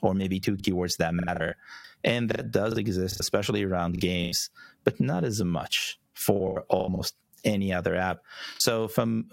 or maybe two keywords that matter. And that does exist, especially around games, but not as much for almost any other app. So, from